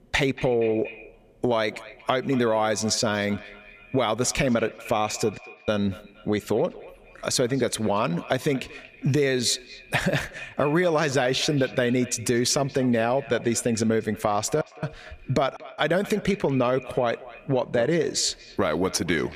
people like opening their eyes and saying, "Wow, this came at it faster than we thought, so I think that's one. I think there's a realization that they need to do something now that these things are moving faster. But I don't think people know quite what that is. Right. What to do.